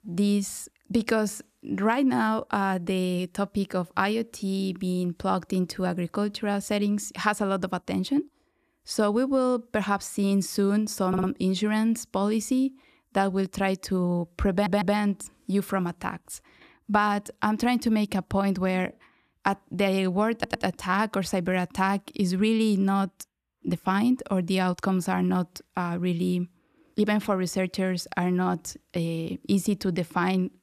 this? Because right now, uh, the topic of IoT being plugged into agricultural settings has a lot of attention. So we will perhaps see in soon some insurance policy that will try to prevent you from attacks. But I'm trying to make a point where at the word attack or cyber attack is really not defined or the outcomes are not uh, really... Even for researchers are not uh, easy to define